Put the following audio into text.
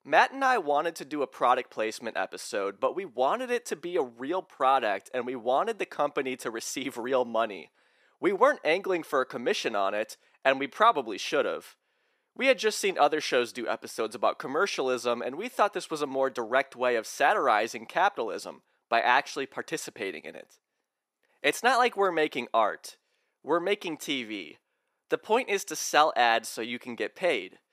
Matt and I wanted to do a product placement episode, but we wanted it to be a real product and we wanted the company to receive real money. We weren't angling for a commission on it, and we probably should have. We had just seen other shows do episodes about commercialism, and we thought this was a more direct way of satirizing capitalism by actually participating in it. It's not like we're making art, we're making TV. The point is to sell ads so you can get paid.